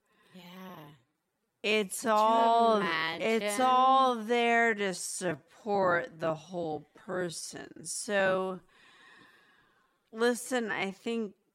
It's can all it's all there to support the whole person. So listen, I think